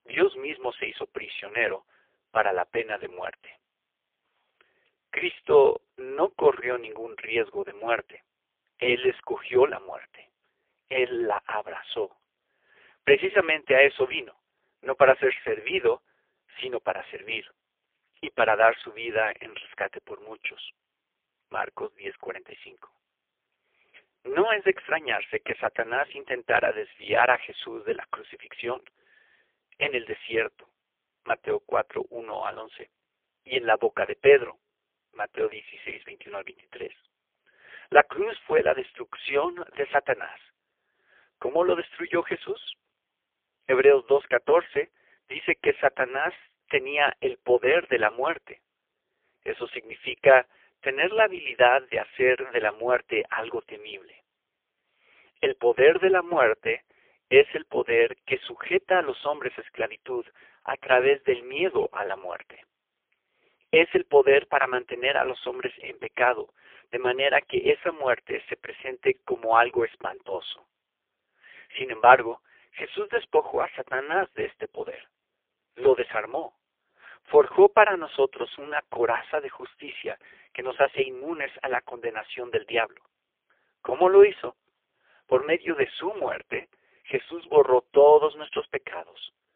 Dios mismo se hizo prisionero para la pena de muerte. Cristo no corrió ningún riesgo de muerte. Él escogió la muerte. Él la abrazó. Precisamente a eso vino, no para ser servido, sino para servir y para dar su vida en rescate por muchos marcos 1045 no es de extrañarse que satanás intentara desviar a jesús de la crucifixión en el desierto mateo 41 al 11 y en la boca de pedro mateo 16 21 al 23 la cruz fue la destrucción de satanás ¿Cómo lo destruyó jesús hebreos 214 dice que satanás tenía el poder de la muerte eso significa tener la habilidad de hacer de la muerte algo temible. El poder de la muerte es el poder que sujeta a los hombres a esclavitud a través del miedo a la muerte. Es el poder para mantener a los hombres en pecado, de manera que esa muerte se presente como algo espantoso. Sin embargo, Jesús despojó a Satanás de este poder. Lo desarmó forjó para nosotros una coraza de justicia que nos hace inmunes a la condenación del diablo. ¿Cómo lo hizo? Por medio de su muerte, Jesús borró todos nuestros pecados.